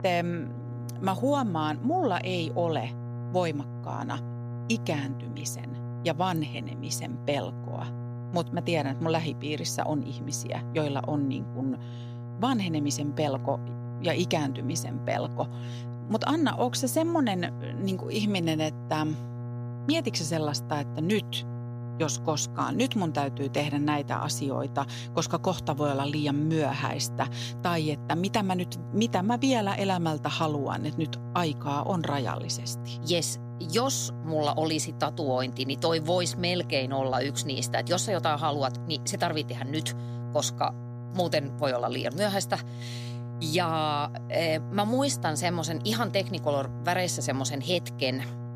mä huomaan, mulla ei ole voimakkaana ikääntymisen ja vanhenemisen pelkoa. Mutta mä tiedän, että mun lähipiirissä on ihmisiä, joilla on niin vanhenemisen pelko ja ikääntymisen pelko. Mutta Anna, onko se sellainen niin ihminen, että mietitkö sellaista, että nyt, jos koskaan, nyt mun täytyy tehdä näitä asioita, koska kohta voi olla liian myöhäistä? Tai että mitä mä nyt, mitä mä vielä elämältä haluan, että nyt aikaa on rajallisesti? Yes. Jos mulla olisi tatuointi, niin toi voisi melkein olla yksi niistä. Että jos sä jotain haluat, niin se tarvitsee ihan nyt, koska muuten voi olla liian myöhäistä. Ja e, mä muistan semmoisen ihan teknikolor väreissä semmoisen hetken,